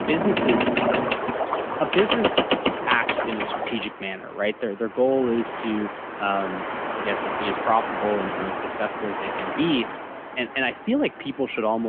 businesses a business Acted in a strategic manner right their their goal is to um, I guess be as profitable and, and as successful as they can be and and I feel like people should